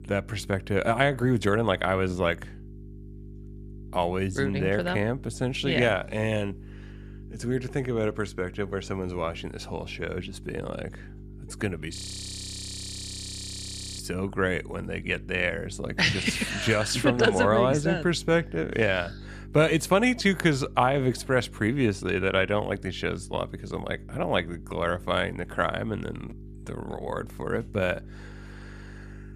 that perspective. I agree with Jordan like I was like always Rooting in their camp essentially. Yeah. yeah, and it's weird to think about a perspective where someone's watching this whole show just being like it's gonna be so great when they get theirs. Like it's just, from a moralizing perspective, yeah. But it's funny too because I have expressed previously that I don't like these shows a lot because I'm like I don't like the glorifying the crime and then the reward for it. But